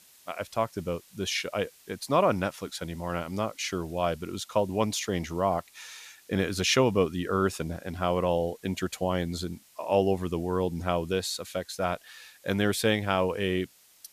um uh, i've talked about this show it's not on netflix anymore and i'm not sure why but it was called one strange rock and it is a show about the earth and and how it all intertwines and all over the world and how this affects that and they're saying how a